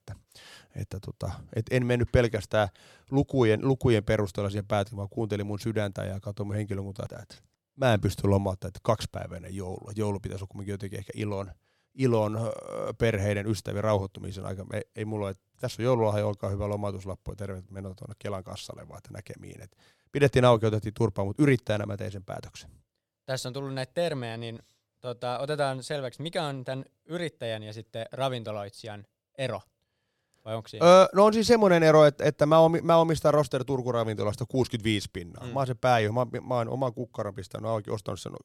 että, että, että en mennyt pelkästään lukujen, lukujen perusteella siihen päätöksen, vaan kuuntelin mun sydäntä ja katsoin mun henkilökuntaa, että, että mä en pysty lomaamaan että kaksi päivänä joulua, joulu pitäisi olla kuitenkin jotenkin ehkä ilon, ilon, perheiden, ystävien rauhoittumisen aika. Ei, ei mulla et, tässä on joululahja, olkaa hyvä, ja tervetuloa, tuonne Kelan kassalle vaan näkemiin. Et, pidettiin auki, otettiin turpaa, mutta yrittäjänä mä tein sen päätöksen. Tässä on tullut näitä termejä, niin tota, otetaan selväksi, mikä on tämän yrittäjän ja sitten ravintoloitsijan ero? Vai onko öö, no on siis semmoinen ero, että, että mä omistan Roster Turku-ravintolaista 65 pinnaa. Mm. Mä oon se pääjuhla, mä, mä oon oman kukkaran pistänut, auki, ostanut sen